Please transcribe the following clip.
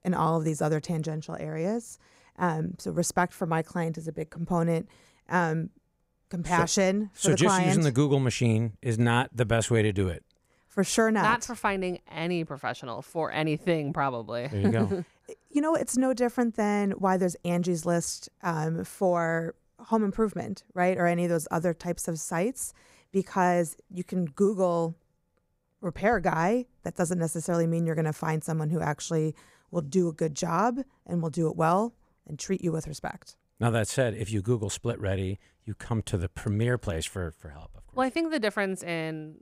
in all of these other tangential areas. Um, so respect for my client is a big component. Um, compassion. So, for So the just client. using the Google machine is not the best way to do it. For sure not. That's for finding any professional for anything. Probably. There you go. you know, it's no different than why there's Angie's List um, for home improvement, right? Or any of those other types of sites because you can google repair guy that doesn't necessarily mean you're going to find someone who actually will do a good job and will do it well and treat you with respect. Now that said, if you google split ready, you come to the premier place for for help, of course. Well, I think the difference in